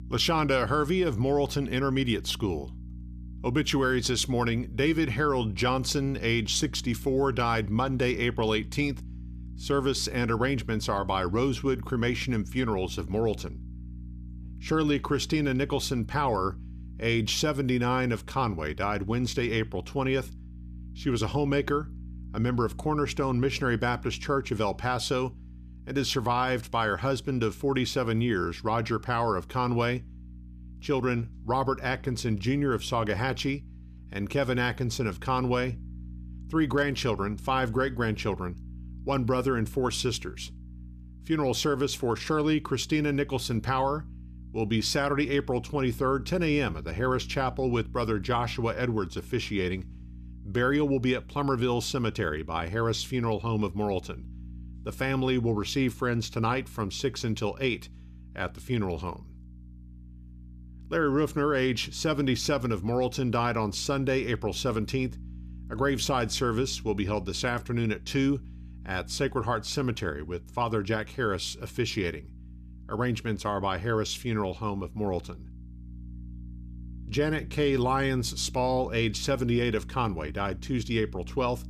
LaShonda Hervey of Moralton Intermediate School. Obituaries this morning, David Harold Johnson, age 64, died Monday, April 18th. Service and arrangements are by Rosewood Cremation and Funerals of Moralton. Shirley Christina Nicholson-Power, Age 79 of Conway died Wednesday, April 20th. She was a homemaker, a member of Cornerstone Missionary Baptist Church of El Paso, and is survived by her husband of 47 years, Roger Power of Conway, children Robert Atkinson Jr. of Saugahatchie and Kevin Atkinson of Conway, three grandchildren, five great grandchildren, one brother, and four sisters. Funeral service for Shirley Christina Nicholson Power. Will be Saturday, April 23rd, 10 a.m. at the Harris Chapel with Brother Joshua Edwards officiating. Burial will be at Plumerville Cemetery by Harris Funeral Home of Morrillton. The family will receive friends tonight from 6 until 8 at the funeral home. Larry Rufner, age 77 of Morrillton, died on Sunday, April 17th. A graveside service will be held this afternoon at 2 at Sacred Heart Cemetery with Father Jack Harris officiating. Arrangements are by Harris Funeral Home of Moralton. Janet K. Lyons Spall, age 78, of Conway, died Tuesday, April 12th.